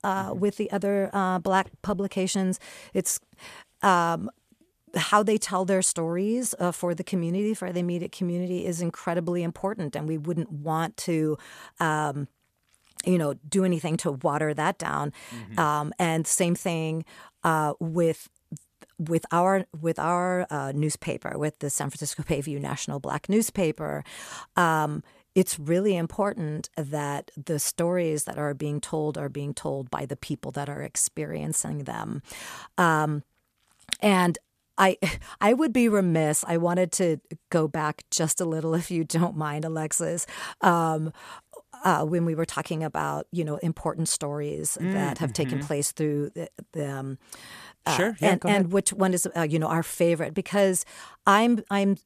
right. with the other uh, black publications. It's um, how they tell their stories uh, for the community, for the immediate community, is incredibly important, and we wouldn't want to. Um, you know, do anything to water that down. Mm-hmm. Um, and same thing uh, with with our with our uh, newspaper, with the San Francisco Bay National Black Newspaper. Um, it's really important that the stories that are being told are being told by the people that are experiencing them. Um, and I I would be remiss I wanted to go back just a little if you don't mind, Alexis. Um, uh, when we were talking about you know important stories mm, that have mm-hmm. taken place through them, the, um, uh, sure, yeah, and, and which one is uh, you know our favorite because. I'm, I'm